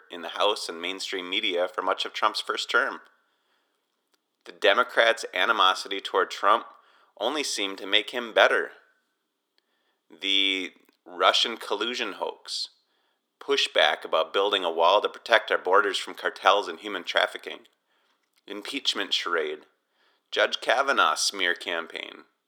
in the House and mainstream media for much of Trump's first term. The Democrats' animosity toward Trump only seemed to make him better. The Russian collusion hoax, pushback about building a wall to protect our borders from cartels and human trafficking, impeachment charade, Judge Kavanaugh smear campaign,